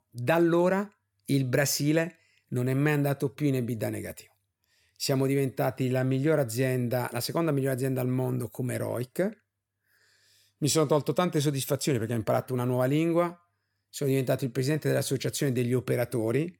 Da allora il Brasile non è mai andato più in EBITDA negativo siamo diventati la migliore azienda, la seconda migliore azienda al mondo come ROIC mi sono tolto tante soddisfazioni perché ho imparato una nuova lingua, sono diventato il presidente dell'associazione degli operatori